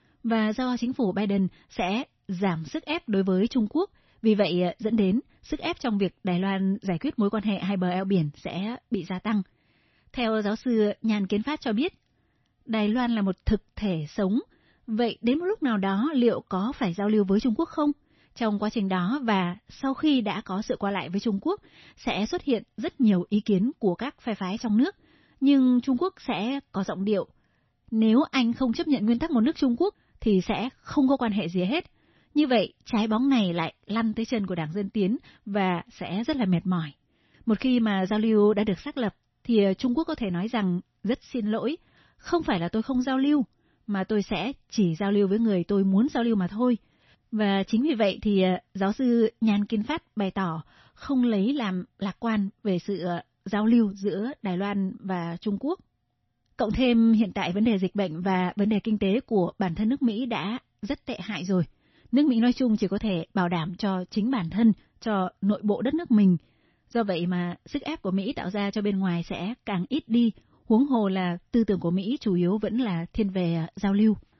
và do chính phủ Biden sẽ giảm sức ép đối với Trung Quốc. Vì vậy dẫn đến sức ép trong việc Đài Loan giải quyết mối quan hệ hai bờ eo biển sẽ bị gia tăng. Theo giáo sư Nhàn Kiến Phát cho biết, Đài Loan là một thực thể sống. Vậy đến một lúc nào đó liệu có phải giao lưu với Trung Quốc không? trong quá trình đó và sau khi đã có sự qua lại với Trung Quốc sẽ xuất hiện rất nhiều ý kiến của các phe phái trong nước nhưng Trung Quốc sẽ có giọng điệu nếu anh không chấp nhận nguyên tắc một nước Trung Quốc thì sẽ không có quan hệ gì hết. Như vậy trái bóng này lại lăn tới chân của Đảng dân tiến và sẽ rất là mệt mỏi. Một khi mà giao lưu đã được xác lập thì Trung Quốc có thể nói rằng rất xin lỗi, không phải là tôi không giao lưu mà tôi sẽ chỉ giao lưu với người tôi muốn giao lưu mà thôi. Và chính vì vậy thì giáo sư Nhan Kiên Phát bày tỏ không lấy làm lạc quan về sự giao lưu giữa Đài Loan và Trung Quốc. Cộng thêm hiện tại vấn đề dịch bệnh và vấn đề kinh tế của bản thân nước Mỹ đã rất tệ hại rồi. Nước Mỹ nói chung chỉ có thể bảo đảm cho chính bản thân, cho nội bộ đất nước mình. Do vậy mà sức ép của Mỹ tạo ra cho bên ngoài sẽ càng ít đi. Huống hồ là tư tưởng của Mỹ chủ yếu vẫn là thiên về giao lưu